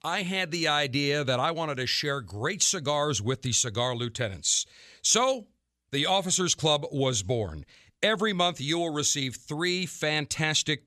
I had the idea that I wanted to share great cigars with the cigar lieutenants. So, the Officers Club was born every month you will receive three fantastic